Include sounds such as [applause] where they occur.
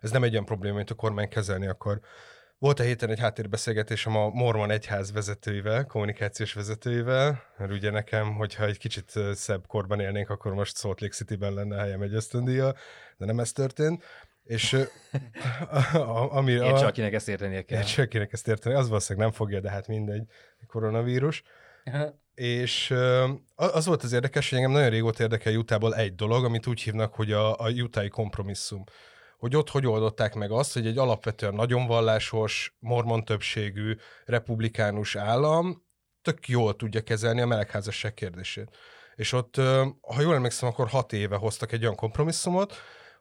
Ez nem egy olyan probléma, amit a kormány kezelni akar. Volt a héten egy háttérbeszélgetésem a Mormon Egyház vezetőivel, kommunikációs vezetőivel, mert ugye nekem, hogyha egy kicsit szebb korban élnénk, akkor most Salt Lake City-ben lenne a helyem egy ösztöndíja, de nem ez történt. És [laughs] ami a... ezt értenie kell. Én csak kinek ezt értenie Az valószínűleg nem fogja, de hát mindegy koronavírus. [laughs] és az volt az érdekes, hogy engem nagyon régóta érdekel Jutából egy dolog, amit úgy hívnak, hogy a, a Utahi kompromisszum. Hogy ott hogy oldották meg azt, hogy egy alapvetően nagyon vallásos, mormon többségű republikánus állam tök jól tudja kezelni a melegházasság kérdését. És ott, ha jól emlékszem, akkor hat éve hoztak egy olyan kompromisszumot,